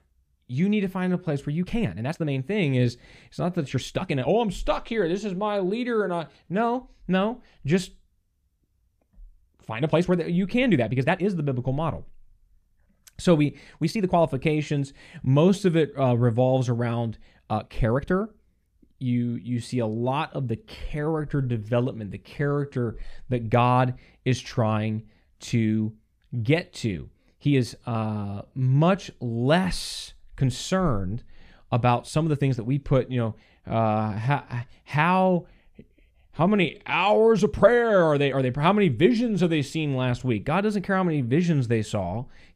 you need to find a place where you can and that's the main thing is it's not that you're stuck in it oh i'm stuck here this is my leader and i no no just find a place where you can do that because that is the biblical model so we we see the qualifications most of it uh, revolves around uh, character you you see a lot of the character development, the character that God is trying to get to. He is uh, much less concerned about some of the things that we put. You know uh, how. how how many hours of prayer are they are they how many visions have they seen last week? God doesn't care how many visions they saw.